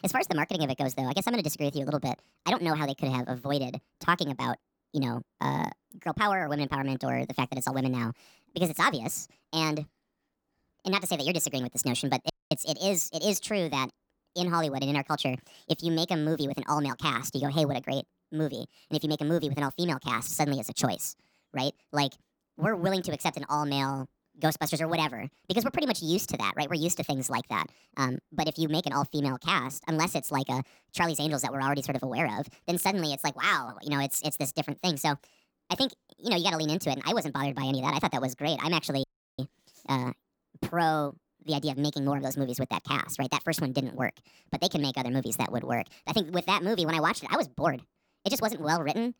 as far as the marketing of it goes though i guess i'm going to disagree with you a little bit i don't know how they could have avoided talking about you know uh, girl power or women empowerment or the fact that it's all women now because it's obvious and and not to say that you're disagreeing with this notion, but it's it is it is true that in Hollywood and in our culture, if you make a movie with an all male cast, you go, "Hey, what a great movie!" And if you make a movie with an all female cast, suddenly it's a choice, right? Like we're willing to accept an all male Ghostbusters or whatever because we're pretty much used to that, right? We're used to things like that. Um, but if you make an all female cast, unless it's like a charlie's angels that we're already sort of aware of then suddenly it's like wow you know it's it's this different thing so i think you know you got to lean into it and i wasn't bothered by any of that i thought that was great i'm actually uh, pro the idea of making more of those movies with that cast right that first one didn't work but they can make other movies that would work i think with that movie when i watched it i was bored it just wasn't well written